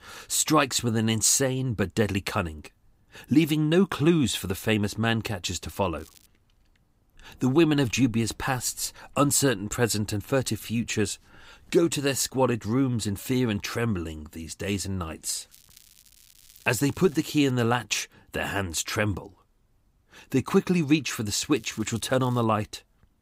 strikes with an insane but deadly cunning, leaving no clues for the famous man catchers to follow. The women of dubious pasts, uncertain present, and furtive futures go to their squalid rooms in fear and trembling these days and nights. As they put the key in the latch, their hands tremble. They quickly reach for the switch which will turn on the light.